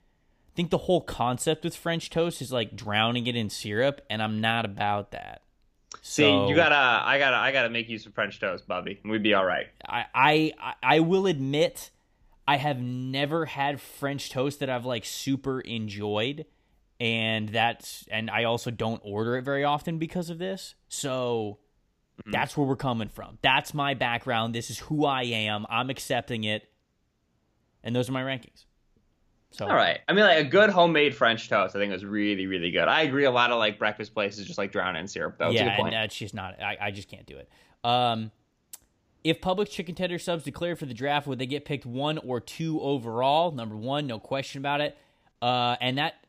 think the whole concept with French toast is like drowning it in syrup, and I'm not about that. So, See, you gotta, I gotta, I gotta make use of French toast, Bobby. And we'd be all right. I, I, I will admit, I have never had French toast that I've like super enjoyed, and that's, and I also don't order it very often because of this. So, mm-hmm. that's where we're coming from. That's my background. This is who I am. I'm accepting it, and those are my rankings. So. Alright. I mean, like a good homemade French toast, I think it was really, really good. I agree a lot of like breakfast places just like drown in syrup, That'll Yeah, no, it's just not I, I just can't do it. Um, if public chicken tender subs declared for the draft, would they get picked one or two overall? Number one, no question about it. Uh, and that